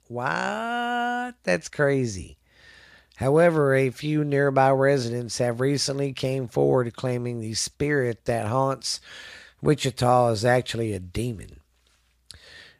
What? That's crazy. However, a few nearby residents have recently came forward claiming the spirit that haunts Wichita is actually a demon.